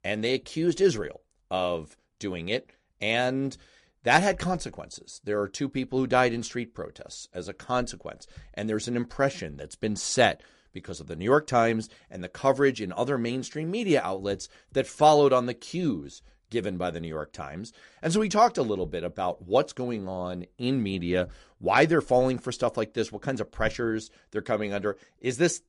and they accused Israel of doing it. And that had consequences. There are two people who died in street protests as a consequence. And there's an impression that's been set because of the New York Times and the coverage in other mainstream media outlets that followed on the cues given by the new york times and so we talked a little bit about what's going on in media why they're falling for stuff like this what kinds of pressures they're coming under is this